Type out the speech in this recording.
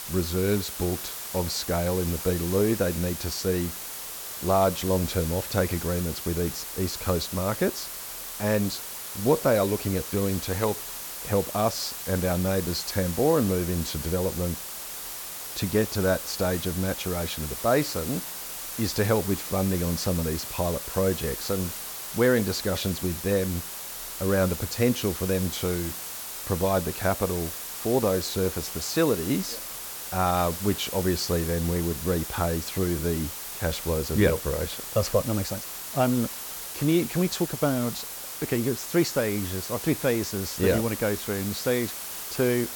reserves booked of scale in the Beedaloo. They'd need to see large long-term offtake agreements with East Coast markets. And what they are looking at doing to help help us and our neighbors Tambor, and move into development to get to that stage of maturation of the basin is to help with funding on some of these pilot projects, and we're in discussions with them around the potential for them to provide the capital for those surface facilities, yep. uh, which obviously then we would repay through the cash flows of yep. the operation. That's fine. That makes sense. Um, can you can we talk about? Okay, you've got three stages or three phases that yep. you want to go through: in stage two,